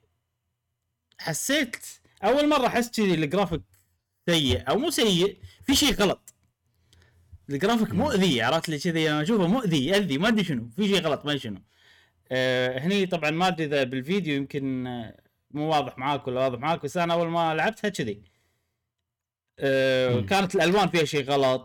حسيت اول مره حسيت الجرافيك سيء او مو سيء في شيء غلط الجرافيك مؤذي عرفت لي يا انا اشوفه مؤذي يؤذي ما ادري شنو في شيء غلط ما ادري شنو هني أه طبعا ما ادري اذا بالفيديو يمكن مو واضح معاك ولا واضح معاك بس انا اول ما لعبتها شذي أه كانت الالوان فيها شيء